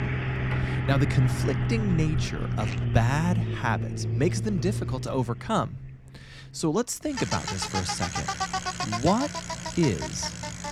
Now, the conflicting nature of bad habits makes them difficult to overcome. So let's think about this for a second. What is